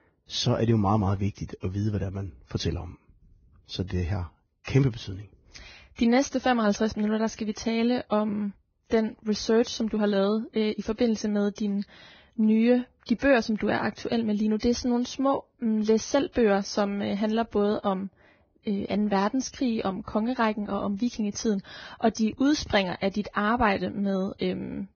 så er det jo meget, meget vigtigt at vide, hvad det er, man fortæller om. Så det har kæmpe betydning. De næste 55 minutter, der skal vi tale om den research, som du har lavet øh, i forbindelse med dine nye. De bøger, som du er aktuel med lige nu, det er sådan nogle små, mm, selvbøger, som øh, handler både om. 2. verdenskrig, om kongerækken og om vikingetiden. Og de udspringer af dit arbejde med øhm,